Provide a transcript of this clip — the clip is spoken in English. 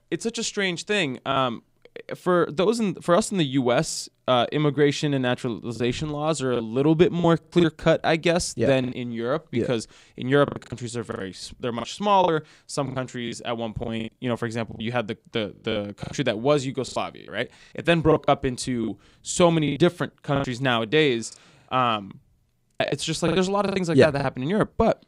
it's such a strange thing um, for those in, for us in the U.S. Uh, immigration and naturalization laws are a little bit more clear cut, I guess, yeah. than in Europe because yeah. in Europe the countries are very they're much smaller. Some countries at one point, you know, for example, you had the the the country that was Yugoslavia, right? It then broke up into so many different countries nowadays. Um, that it's just like there's a lot of things like yeah. that that happen in Europe, but